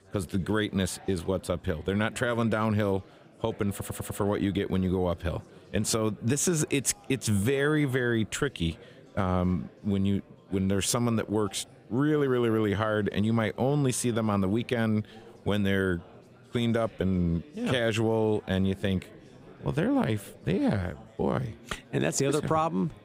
the greatness is what's uphill. They're not traveling downhill hoping for what you get when you go uphill and so this is it's it's very very tricky um, when you when there's someone that works really really really hard and you might only see them on the weekend when they're cleaned up and yeah. casual and you think well their life yeah uh, boy and that's the other yeah. problem